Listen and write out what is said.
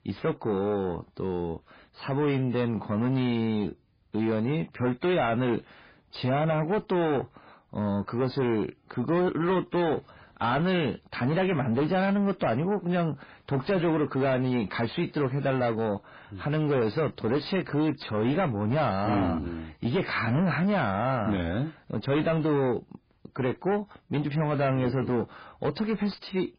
있었고 또 사보임된 권은희 의원이 별도의 안을 제안하고 또 어, 그것을 그걸로 또. 안을 단일하게 만들자는 것도 아니고 그냥 독자적으로 그 안이 갈수 있도록 해달라고 음. 하는 거여서 도대체 그 저희가 뭐냐 음. 이게 가능하냐 네. 저희 당도 그랬고 민주평화당에서도 어떻게